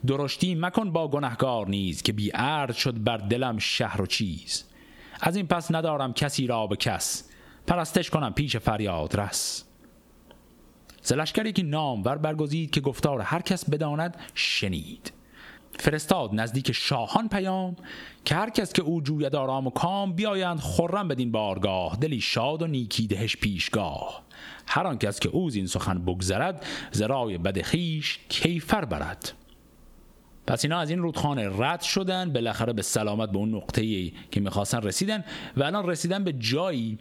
درشتی مکن با گنهگار نیز که بی عرض شد بر دلم شهر و چیز از این پس ندارم کسی را به کس پرستش کنم پیش فریاد رس زلشکری که نام ور برگزید که گفتار هر کس بداند شنید فرستاد نزدیک شاهان پیام که هر کس که او جویدار و کام بیایند خورم بدین بارگاه دلی شاد و نیکی دهش پیشگاه هر که که اوز این سخن بگذرد زرای بد کی کیفر برد پس اینا از این رودخانه رد شدن بالاخره به سلامت به اون نقطه‌ای که میخواستن رسیدن و الان رسیدن به جایی